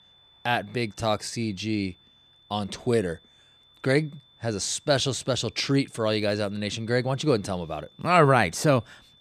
at bigtalkcg on twitter greg has a special special treat for all you guys out in the nation greg why don't you go ahead and tell them about it all right so